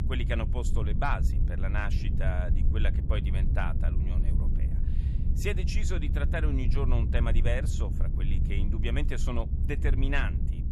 quelli che hanno posto le basi per la nascita di quella che poi è diventata l'Unione Europea. Si è deciso di trattare ogni giorno un tema diverso, fra quelli che indubbiamente sono determinanti